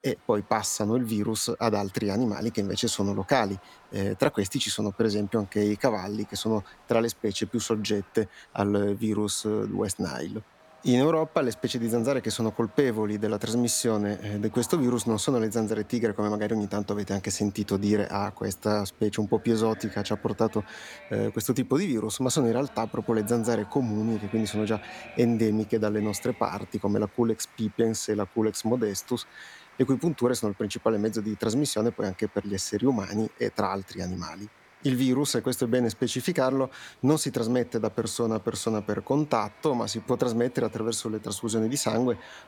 e poi passano il virus ad altri animali che invece sono locali. Eh, tra questi ci sono per esempio anche i cavalli, che sono tra le specie più soggette al virus West Nile. In Europa le specie di zanzare che sono colpevoli della trasmissione eh, di questo virus non sono le zanzare tigre come magari ogni tanto avete anche sentito dire ah questa specie un po' più esotica ci ha portato eh, questo tipo di virus, ma sono in realtà proprio le zanzare comuni che quindi sono già endemiche dalle nostre parti, come la Culex pipiens e la Culex modestus, le cui punture sono il principale mezzo di trasmissione poi anche per gli esseri umani e tra altri animali. Il virus, e questo è bene specificarlo, non si trasmette da persona a persona per contatto, ma si può trasmettere attraverso le trasfusioni di sangue